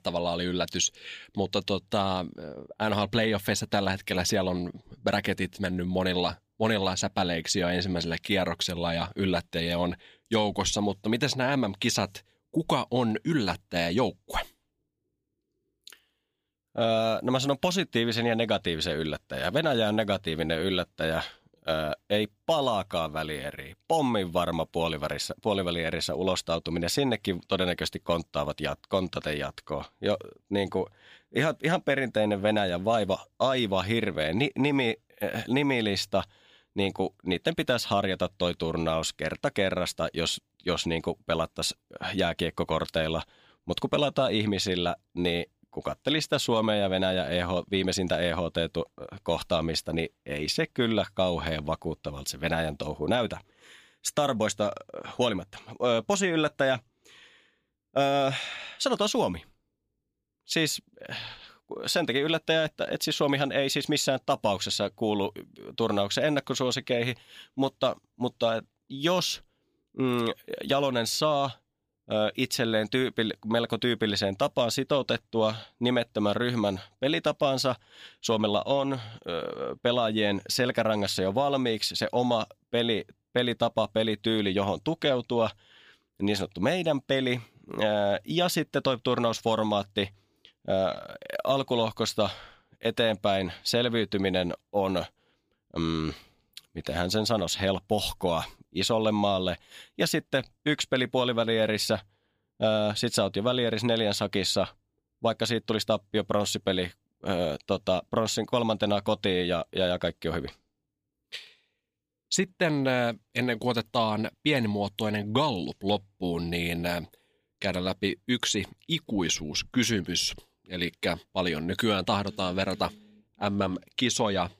tavalla oli yllätys. Mutta tota, NHL tällä hetkellä siellä on raketit mennyt monilla, monilla jo ensimmäisellä kierroksella ja yllättejä on joukossa. Mutta miten nämä MM-kisat, kuka on yllättäjä joukkue? Öö, no mä sanon positiivisen ja negatiivisen yllättäjä. Venäjä on negatiivinen yllättäjä. Öö, ei palaakaan välieri. Pommin varma puolivälierissä ulostautuminen. Sinnekin todennäköisesti konttaavat jatkontate jatkoa. Jo, niin kuin, ihan, ihan, perinteinen Venäjän vaiva, aiva hirveä nimi, äh, nimilista. niiden pitäisi harjata tuo turnaus kerta kerrasta, jos jos niin pelattaisiin jääkiekkokorteilla. Mutta kun pelataan ihmisillä, niin kun katseli sitä Suomea ja Venäjä EH, viimeisintä EHT-kohtaamista, niin ei se kyllä kauhean vakuuttavalta se Venäjän touhu näytä. Starboista huolimatta. posi yllättäjä. Äh, sanotaan Suomi. Siis sen takia yllättäjä, että, että siis Suomihan ei siis missään tapauksessa kuulu turnauksen ennakkosuosikeihin, mutta, mutta jos Jalonen saa itselleen tyypill, melko tyypilliseen tapaan sitoutettua nimettömän ryhmän pelitapaansa. Suomella on pelaajien selkärangassa jo valmiiksi se oma peli, pelitapa, pelityyli, johon tukeutua niin sanottu meidän peli. No. Ja sitten tuo turnausformaatti alkulohkosta eteenpäin selviytyminen on, miten hän sen sanoisi, helpohkoa isolle maalle. Ja sitten yksi peli puolivälierissä, sitten sä oot jo neljän sakissa, vaikka siitä tulisi tappio pronssipeli tota, kolmantena kotiin ja, ja, ja, kaikki on hyvin. Sitten ennen kuin otetaan pienimuotoinen gallup loppuun, niin käydään läpi yksi ikuisuuskysymys. Eli paljon nykyään tahdotaan verrata MM-kisoja